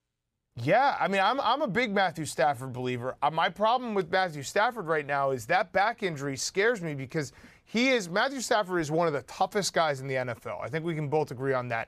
Yeah, I mean, I'm I'm a big Matthew Stafford believer. Uh, my problem with Matthew Stafford right now is that back injury scares me because he is Matthew Stafford is one of the toughest guys in the NFL. I think we can both agree on that.